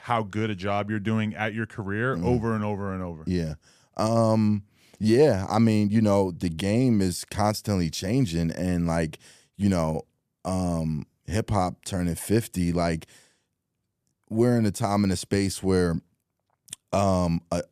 how good a job you're doing at your career mm-hmm. over and over and over? Yeah. Um, yeah, I mean, you know, the game is constantly changing and like, you know, um, hip hop turning 50, like we're in a time and a space where um, a,